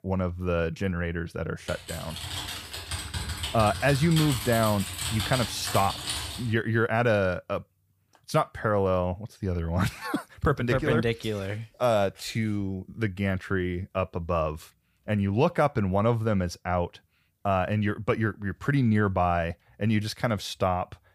one of the generators that are shut down. Uh, as you move down, you kind of stop. You're, you're at a, a, it's not parallel, what's the other one? Perpendicular. Perpendicular. Uh, to the gantry up above. And you look up and one of them is out, uh, and you're, but you're you're pretty nearby, and you just kind of stop